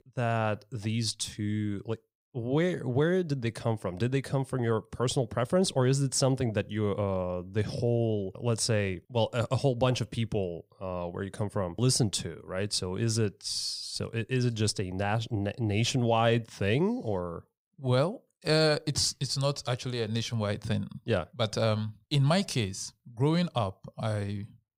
that these two, like, where where did they come from did they come from your personal preference or is it something that you uh the whole let's say well a, a whole bunch of people uh where you come from listen to right so is it so is it just a na- na- nationwide thing or well uh it's it's not actually a nationwide thing yeah but um in my case growing up i